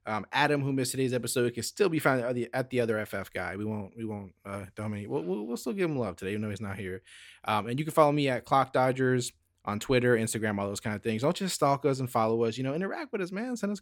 Um, Adam, who missed today's episode, can still be found at the other FF guy. We won't, we won't uh, dominate. We'll, we'll still give him love today, even though he's not here. Um, and you can follow me at Clock Dodgers on twitter instagram all those kind of things don't just stalk us and follow us you know interact with us man send us